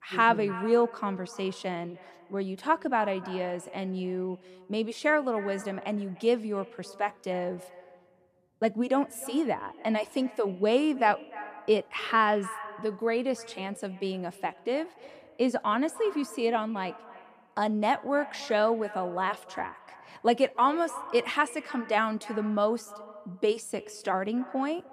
have mm-hmm. a real conversation where you talk about ideas and you maybe share a little wisdom and you give your perspective like we don't see that and i think the way that it has the greatest chance of being effective is honestly if you see it on like a network show with a laugh track like it almost it has to come down to the most Basic starting point